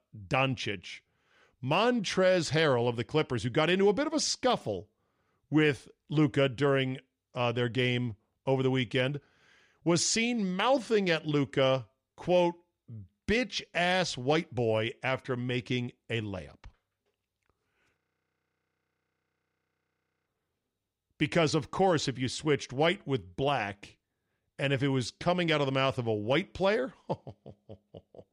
Doncic. Montrez Harrell of the Clippers, who got into a bit of a scuffle with Luka during uh, their game over the weekend was seen mouthing at luca quote bitch ass white boy after making a layup because of course if you switched white with black and if it was coming out of the mouth of a white player